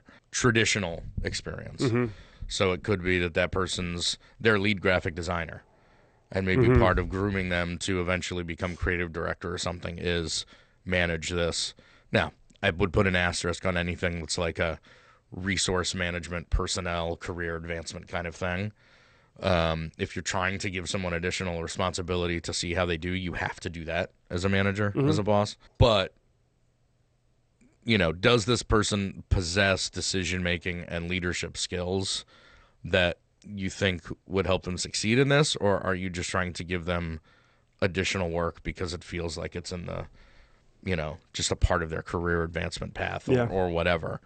traditional experience mm-hmm. so it could be that that person's their lead graphic designer and maybe mm-hmm. part of grooming them to eventually become creative director or something is manage this now I would put an asterisk on anything that's like a resource management personnel career advancement kind of thing um, if you're trying to give someone additional responsibility to see how they do you have to do that as a manager mm-hmm. as a boss but you know does this person possess decision making and leadership skills that you think would help them succeed in this or are you just trying to give them additional work because it feels like it's in the you know just a part of their career advancement path or, yeah. or whatever